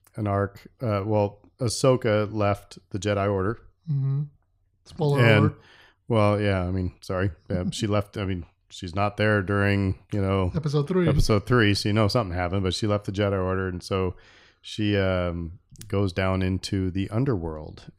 an arc. Uh, well, Ahsoka left the Jedi Order. Mm-hmm. Spoiler alert. Well, yeah. I mean, sorry. She left. I mean, she's not there during, you know, episode three. Episode three. So you know something happened, but she left the Jedi Order. And so. She, um, goes down into the underworld